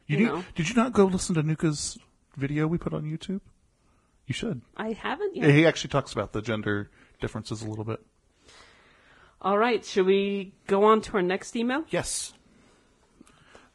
You you did, did you not go listen to Nuka's video we put on YouTube? You should. I haven't yet. He actually talks about the gender differences a little bit. All right. Should we go on to our next email? Yes.